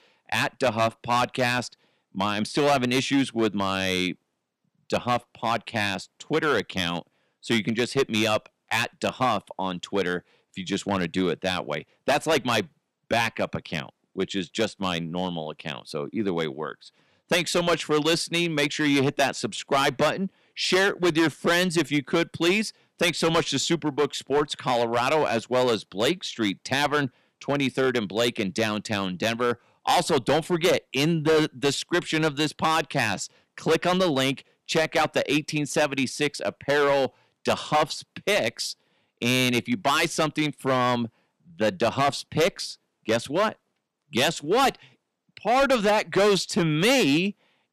at dahuff podcast. My, I'm still having issues with my Dahuff Podcast Twitter account. So you can just hit me up at dahuff on Twitter if you just want to do it that way. That's like my backup account. Which is just my normal account. So either way works. Thanks so much for listening. Make sure you hit that subscribe button. Share it with your friends if you could, please. Thanks so much to Superbook Sports Colorado, as well as Blake Street Tavern, 23rd and Blake in downtown Denver. Also, don't forget in the description of this podcast, click on the link, check out the 1876 apparel DeHuff's Picks. And if you buy something from the DeHuff's Picks, guess what? guess what part of that goes to me